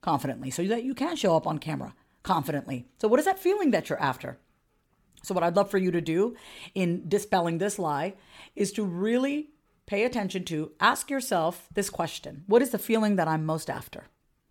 confidently so that you can show up on camera confidently so what is that feeling that you're after so, what I'd love for you to do in dispelling this lie is to really pay attention to ask yourself this question What is the feeling that I'm most after?